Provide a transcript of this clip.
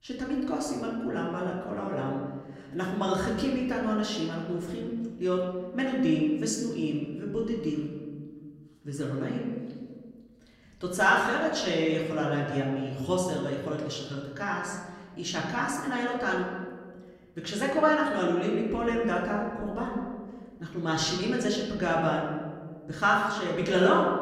שתמיד כועסים על כולם ועל כל העולם. אנחנו מרחיקים מאיתנו אנשים, ואנחנו הופכים להיות מנודים ושנואים ובודדים, וזה לא נעים. תוצאה אחרת שיכולה להגיע מחוסר היכולת לשחרר את הכעס, היא שהכעס מנהל אותנו. וכשזה קורה, אנחנו עלולים ליפול לעמדת הקורבן. אנחנו מאשימים את זה שפגע בנו, בכך שבגללו